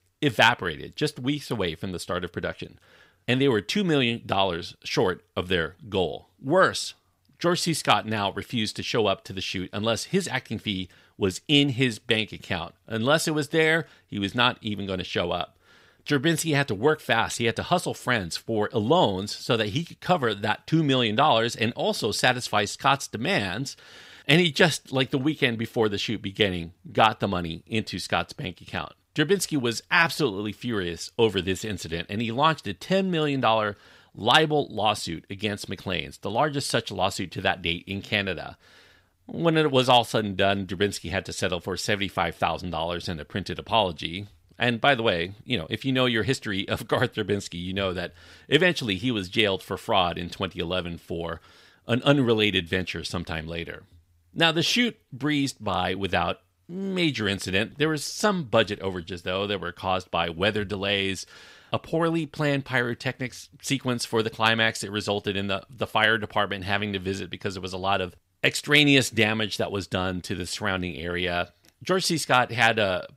Evaporated just weeks away from the start of production, and they were $2 million short of their goal. Worse, George C. Scott now refused to show up to the shoot unless his acting fee was in his bank account. Unless it was there, he was not even going to show up. Jerbinski had to work fast. He had to hustle friends for loans so that he could cover that $2 million and also satisfy Scott's demands. And he just, like the weekend before the shoot beginning, got the money into Scott's bank account. Drabinsky was absolutely furious over this incident, and he launched a $10 million libel lawsuit against McLean's, the largest such lawsuit to that date in Canada. When it was all said and done, Drabinsky had to settle for $75,000 and a printed apology. And by the way, you know, if you know your history of Garth Drabinsky, you know that eventually he was jailed for fraud in 2011 for an unrelated venture sometime later. Now, the shoot breezed by without Major incident. There was some budget overages, though, that were caused by weather delays, a poorly planned pyrotechnics sequence for the climax. It resulted in the the fire department having to visit because there was a lot of extraneous damage that was done to the surrounding area. George C. Scott had a